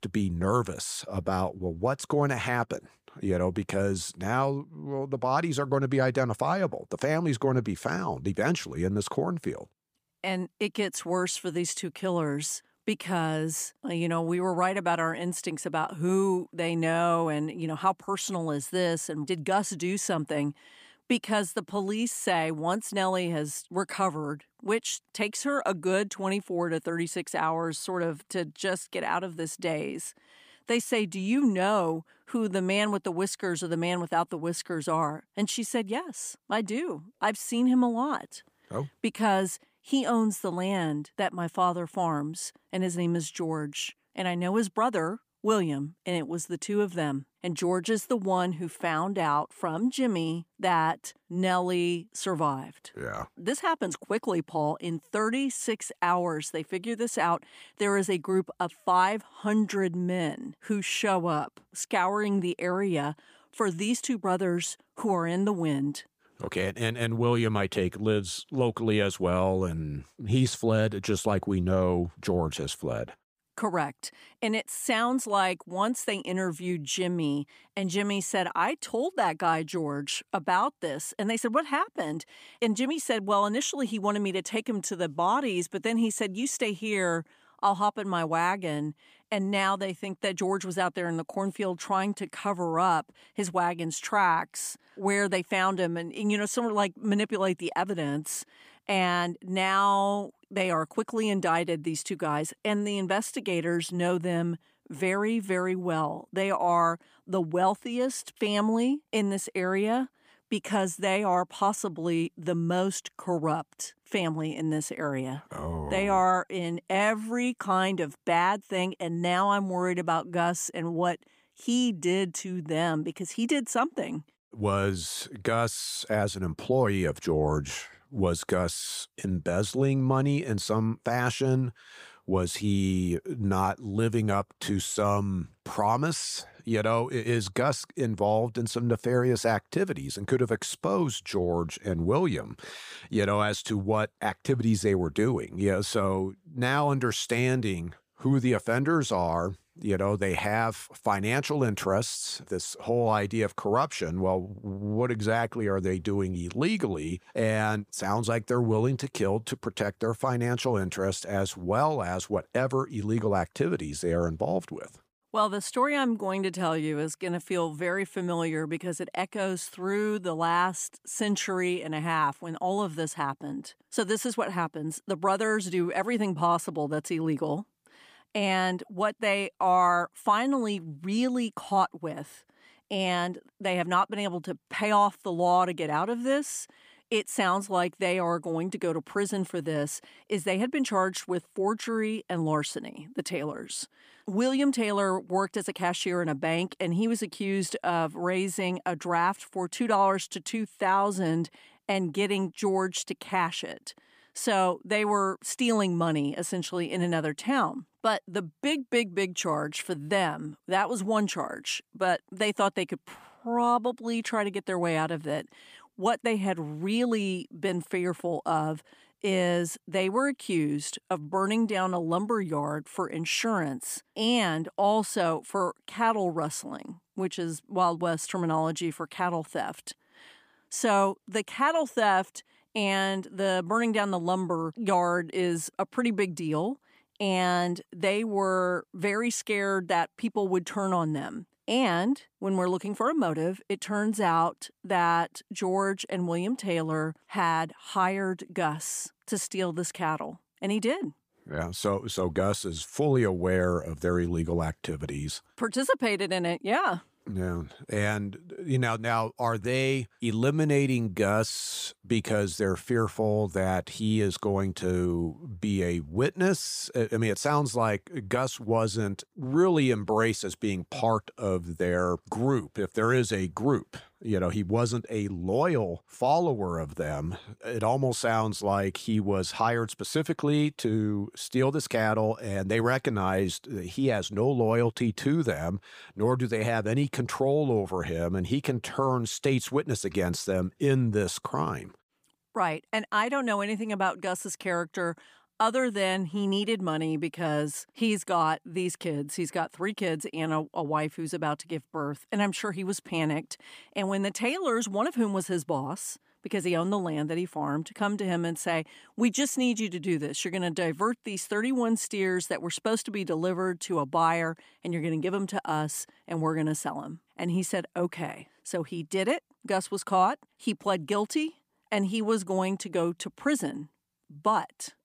to be nervous about, well, what's going to happen? You know, because now well, the bodies are going to be identifiable. The family's going to be found eventually in this cornfield. And it gets worse for these two killers because, you know, we were right about our instincts about who they know and, you know, how personal is this and did Gus do something? Because the police say once Nellie has recovered, which takes her a good 24 to 36 hours, sort of to just get out of this daze, they say, Do you know who the man with the whiskers or the man without the whiskers are? And she said, Yes, I do. I've seen him a lot oh. because he owns the land that my father farms, and his name is George. And I know his brother. William, and it was the two of them. And George is the one who found out from Jimmy that Nellie survived. Yeah. This happens quickly, Paul. In 36 hours, they figure this out. There is a group of 500 men who show up scouring the area for these two brothers who are in the wind. Okay. And, and, and William, I take, lives locally as well. And he's fled just like we know George has fled. Correct. And it sounds like once they interviewed Jimmy, and Jimmy said, I told that guy, George, about this. And they said, What happened? And Jimmy said, Well, initially he wanted me to take him to the bodies, but then he said, You stay here. I'll hop in my wagon. And now they think that George was out there in the cornfield trying to cover up his wagon's tracks where they found him and, and you know, sort of like manipulate the evidence. And now. They are quickly indicted, these two guys, and the investigators know them very, very well. They are the wealthiest family in this area because they are possibly the most corrupt family in this area. Oh. They are in every kind of bad thing. And now I'm worried about Gus and what he did to them because he did something. Was Gus, as an employee of George, was Gus embezzling money in some fashion? Was he not living up to some promise? You know, is Gus involved in some nefarious activities and could have exposed George and William, you know, as to what activities they were doing? Yeah. So now understanding who the offenders are you know they have financial interests this whole idea of corruption well what exactly are they doing illegally and it sounds like they're willing to kill to protect their financial interests as well as whatever illegal activities they are involved with well the story i'm going to tell you is going to feel very familiar because it echoes through the last century and a half when all of this happened so this is what happens the brothers do everything possible that's illegal and what they are finally really caught with and they have not been able to pay off the law to get out of this it sounds like they are going to go to prison for this is they had been charged with forgery and larceny the taylors william taylor worked as a cashier in a bank and he was accused of raising a draft for $2 to 2000 and getting george to cash it so they were stealing money essentially in another town but the big big big charge for them that was one charge but they thought they could probably try to get their way out of it what they had really been fearful of is they were accused of burning down a lumber yard for insurance and also for cattle rustling which is wild west terminology for cattle theft so the cattle theft and the burning down the lumber yard is a pretty big deal and they were very scared that people would turn on them. And when we're looking for a motive, it turns out that George and William Taylor had hired Gus to steal this cattle. And he did. Yeah. So, so Gus is fully aware of their illegal activities, participated in it. Yeah. Yeah. And, you know, now are they eliminating Gus because they're fearful that he is going to be a witness? I mean, it sounds like Gus wasn't really embraced as being part of their group, if there is a group. You know, he wasn't a loyal follower of them. It almost sounds like he was hired specifically to steal this cattle, and they recognized that he has no loyalty to them, nor do they have any control over him, and he can turn state's witness against them in this crime. Right. And I don't know anything about Gus's character. Other than he needed money because he's got these kids, he's got three kids and a, a wife who's about to give birth, and I'm sure he was panicked. And when the tailors, one of whom was his boss because he owned the land that he farmed, come to him and say, "We just need you to do this. You're going to divert these 31 steers that were supposed to be delivered to a buyer, and you're going to give them to us, and we're going to sell them," and he said, "Okay." So he did it. Gus was caught. He pled guilty, and he was going to go to prison. But